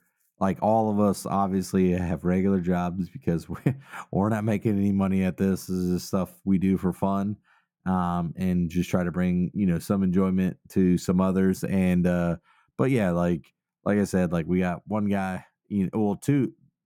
like all of us obviously have regular jobs because we are not making any money at this. This is just stuff we do for fun. Um and just try to bring, you know, some enjoyment to some others. And uh but yeah, like like I said, like we got one guy, you know well, two